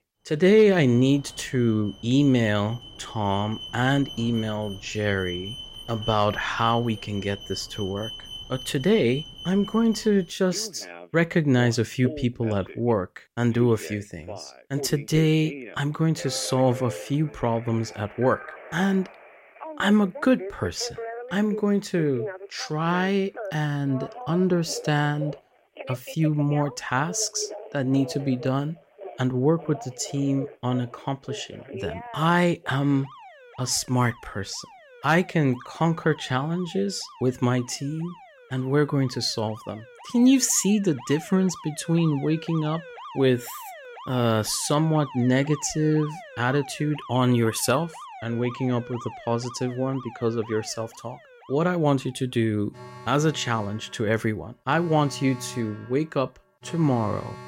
Today I need to email Tom and email Jerry about how we can get this to work. But today, I'm going to just recognize a few people at work and do a few things. And today, I'm going to solve a few problems at work. And I'm a good person. I'm going to try and understand a few more tasks that need to be done and work with the team on accomplishing them. I am a smart person. I can conquer challenges with my team and we're going to solve them. Can you see the difference between waking up with a somewhat negative attitude on yourself? And waking up with a positive one because of your self talk. What I want you to do as a challenge to everyone, I want you to wake up tomorrow